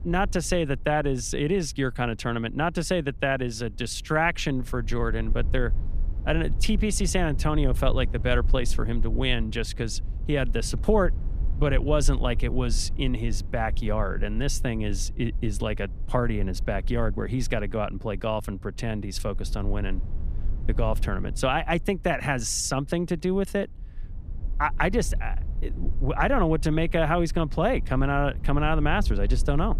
not to say that that is it is your kind of tournament not to say that that is a distraction for jordan but they i don't know TPC San Antonio felt like the better place for him to win just cuz he had the support but it wasn't like it was in his backyard, and this thing is is like a party in his backyard where he's got to go out and play golf and pretend he's focused on winning the golf tournament. So I, I think that has something to do with it. I, I just I, I don't know what to make of how he's going to play coming out of, coming out of the Masters. I just don't know.